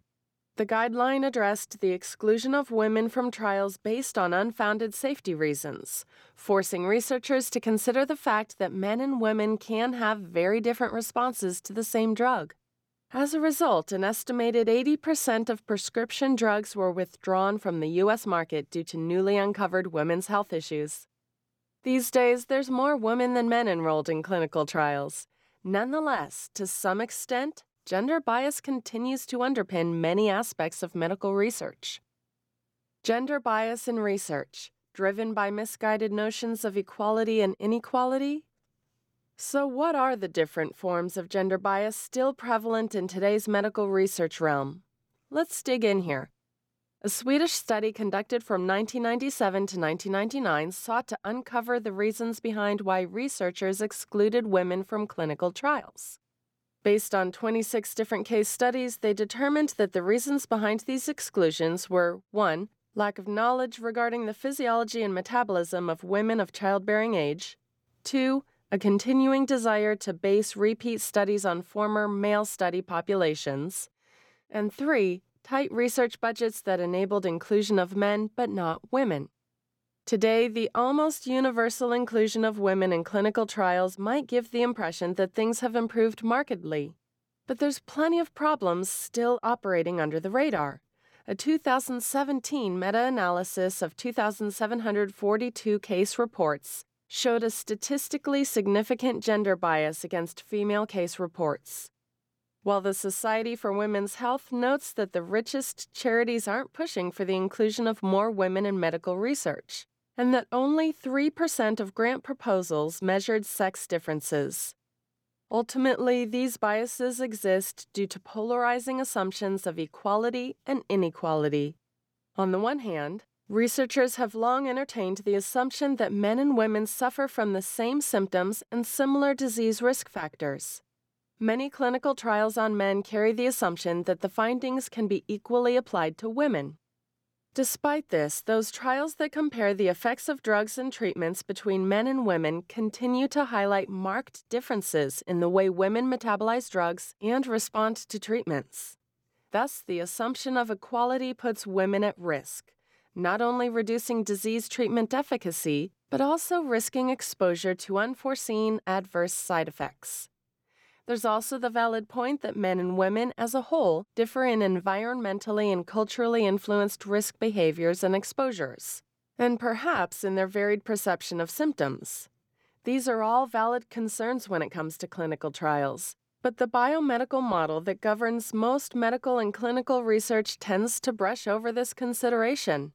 The guideline addressed the exclusion of women from trials based on unfounded safety reasons, forcing researchers to consider the fact that men and women can have very different responses to the same drug. As a result, an estimated 80% of prescription drugs were withdrawn from the U.S. market due to newly uncovered women's health issues. These days, there's more women than men enrolled in clinical trials. Nonetheless, to some extent, gender bias continues to underpin many aspects of medical research. Gender bias in research, driven by misguided notions of equality and inequality, so, what are the different forms of gender bias still prevalent in today's medical research realm? Let's dig in here. A Swedish study conducted from 1997 to 1999 sought to uncover the reasons behind why researchers excluded women from clinical trials. Based on 26 different case studies, they determined that the reasons behind these exclusions were 1. lack of knowledge regarding the physiology and metabolism of women of childbearing age, 2. A continuing desire to base repeat studies on former male study populations, and three, tight research budgets that enabled inclusion of men but not women. Today, the almost universal inclusion of women in clinical trials might give the impression that things have improved markedly. But there's plenty of problems still operating under the radar. A 2017 meta analysis of 2,742 case reports. Showed a statistically significant gender bias against female case reports. While the Society for Women's Health notes that the richest charities aren't pushing for the inclusion of more women in medical research, and that only 3% of grant proposals measured sex differences. Ultimately, these biases exist due to polarizing assumptions of equality and inequality. On the one hand, Researchers have long entertained the assumption that men and women suffer from the same symptoms and similar disease risk factors. Many clinical trials on men carry the assumption that the findings can be equally applied to women. Despite this, those trials that compare the effects of drugs and treatments between men and women continue to highlight marked differences in the way women metabolize drugs and respond to treatments. Thus, the assumption of equality puts women at risk. Not only reducing disease treatment efficacy, but also risking exposure to unforeseen adverse side effects. There's also the valid point that men and women as a whole differ in environmentally and culturally influenced risk behaviors and exposures, and perhaps in their varied perception of symptoms. These are all valid concerns when it comes to clinical trials, but the biomedical model that governs most medical and clinical research tends to brush over this consideration.